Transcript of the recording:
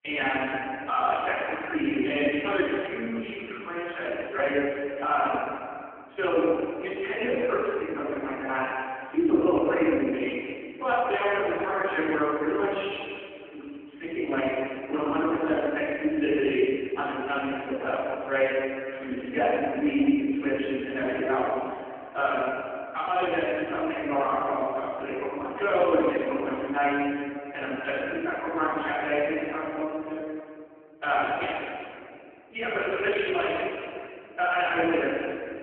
and uh, Assassin's Creed and these other huge, huge franchises, right? Um, so Nintendo purchasing something like that seems a little crazy to me. But they also have this partnership where pretty much, from thinking like 100% exclusivity on on Nintendo platforms, right? Between the DS and the Wii and the Switch and and everything else. Um, other than some things are on phones obviously like pokemon go and, and pokemon unite and I'm, uh, isn't that pokemon cafe mix on phones too um, yeah yeah but, but i mean like I, I would say that's